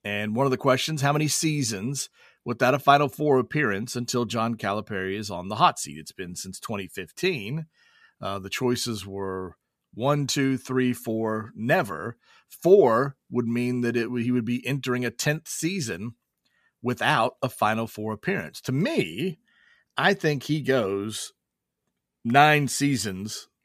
and one of the questions: How many seasons without a Final Four appearance until John Calipari is on the hot seat? It's been since 2015. Uh, the choices were one, two, three, four, never. Four would mean that it he would be entering a tenth season without a Final Four appearance. To me, I think he goes. Nine seasons